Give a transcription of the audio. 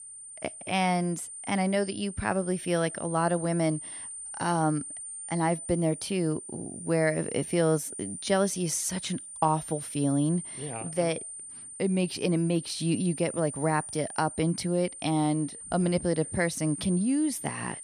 And and I know that you probably feel like a lot of women um and I've been there too where it feels jealousy is such an awful feeling yeah. that it makes and it makes you you get like wrapped it up into it and a manipulative person can use that